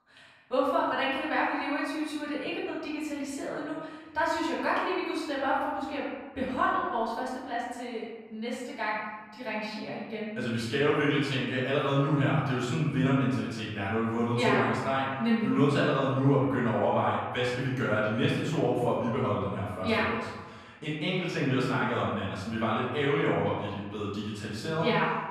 Hvorfor? Hvordan kan det være, at vi lever i 2020, og det er ikke er blevet digitaliseret endnu? Der synes jeg godt lige, at vi kunne steppe op for måske at beholde vores første til næste gang. De rangerer igen. Altså, vi skal jo virkelig tænke allerede nu her. Det er jo sådan, vindermentaliteten er. Nu har vi vundet ja, to gange i streg. Nemlig. Vi er nødt til allerede nu at begynde at overveje, hvad skal vi gøre de næste to år for at bibeholde den her førsteplads. Ja. En enkelt ting, vi har snakket om, Nana, som vi var lidt ærgerlige over, var blevet digitaliseret. Ja.